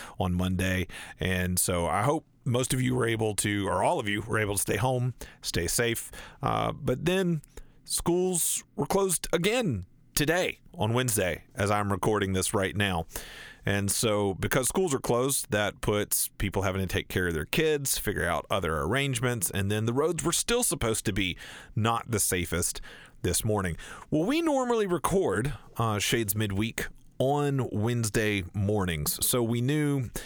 on Monday. And so, I hope. Most of you were able to, or all of you, were able to stay home, stay safe. Uh, but then schools were closed again today on Wednesday, as I'm recording this right now. And so, because schools are closed, that puts people having to take care of their kids, figure out other arrangements. And then the roads were still supposed to be not the safest this morning. Well, we normally record uh, Shades Midweek on Wednesday mornings. So, we knew.